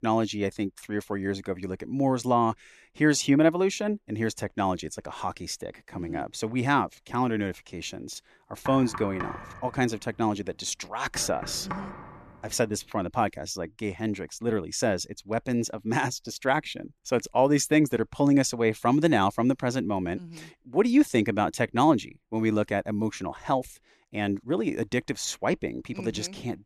I think three or four years ago, if you look at Moore's Law, here's human evolution and here's technology. It's like a hockey stick coming up. So we have calendar notifications, our phones going off, all kinds of technology that distracts us. Mm-hmm. I've said this before in the podcast, like Gay Hendrix literally says, it's weapons of mass distraction. So it's all these things that are pulling us away from the now, from the present moment. Mm-hmm. What do you think about technology when we look at emotional health and really addictive swiping, people mm-hmm. that just can't